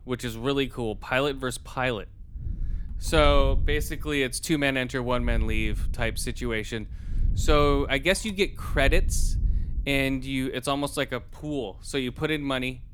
which is really cool pilot versus pilot so basically it's two men enter one man leave type situation so i guess you get credits and you it's almost like a pool so you put in money